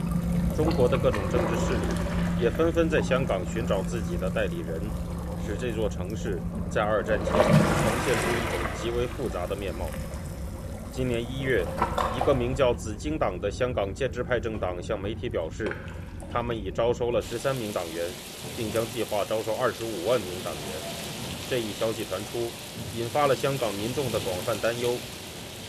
中国的各种政治势力也纷纷在香港寻找自己的代理人，使这座城市在二战前呈现出一种极为复杂的面貌。今年一月，一个名叫紫荆党的香港建制派政党向媒体表示，他们已招收了十三名党员，并将计划招收二十五万名党员。这一消息传出，引发了香港民众的广泛担忧